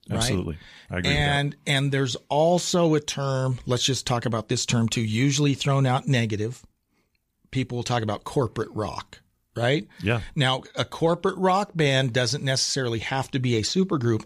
Absolutely, right? I agree. And and there's also a term. Let's just talk about this term too. Usually thrown out negative, people will talk about corporate rock, right? Yeah. Now a corporate rock band doesn't necessarily have to be a supergroup.